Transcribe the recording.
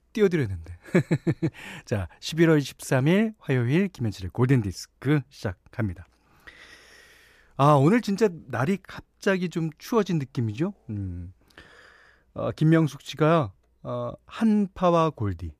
자 11월 2 3일 화요일 김현철의 골든 디스크 시작합니다. 아 오늘 진짜 날이. 갑자기 좀 추워진 느낌이죠? 음. 어, 김명숙 씨가 어, 한파와 골디.